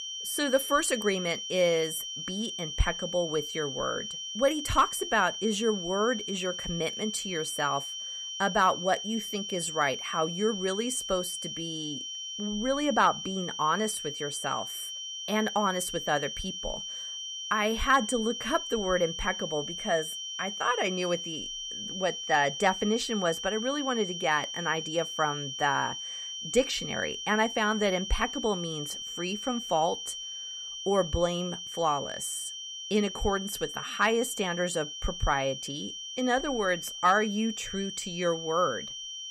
So, the first agreement is be impeccable with your word. What he talks about is your word is your commitment to yourself about what you think is right, how you're really supposed to be really about being honest with yourself and honest with other people. I had to look up the word impeccable because I thought I knew what the what the definition was, but I really wanted to get an idea from the dictionary. And I found that impeccable means free from fault or blame, flawless, in accordance with the highest standards of propriety. In other words, are you true to your word?